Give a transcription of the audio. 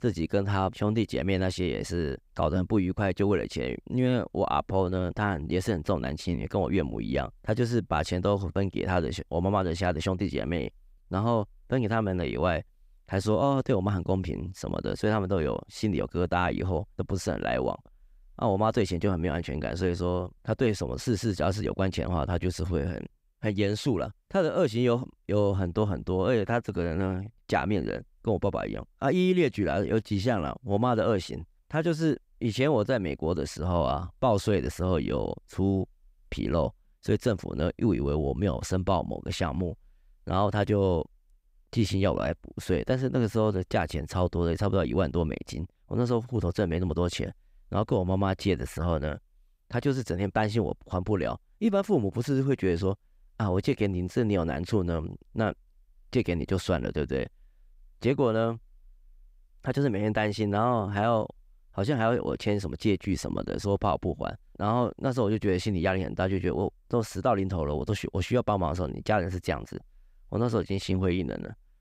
自己跟她兄弟姐妹那些也是搞得很不愉快，就为了钱。因为我阿婆呢，她也是很重男轻女，跟我岳母一样，她就是把钱都分给她的我妈妈的其他的兄弟姐妹。然后分给他们了以外，还说哦，对我们很公平什么的，所以他们都有心里有疙瘩，以后都不是很来往。啊，我妈对钱就很没有安全感，所以说她对什么事事只要是有关钱的话，她就是会很很严肃了。她的恶行有有很多很多，而且她这个人呢，假面人跟我爸爸一样啊，一一列举了有几项了。我妈的恶行，她就是以前我在美国的时候啊，报税的时候有出纰漏，所以政府呢误以为我没有申报某个项目。然后他就寄信要我来补税，但是那个时候的价钱超多的，也差不多一万多美金。我那时候户头真的没那么多钱，然后跟我妈妈借的时候呢，她就是整天担心我还不了。一般父母不是会觉得说啊，我借给你这你有难处呢，那借给你就算了，对不对？结果呢，他就是每天担心，然后还要好像还要我签什么借据什么的，说我怕我不还。然后那时候我就觉得心理压力很大，就觉得我都死到临头了，我都需我需要帮忙的时候，你家人是这样子。我那时候已经心灰意冷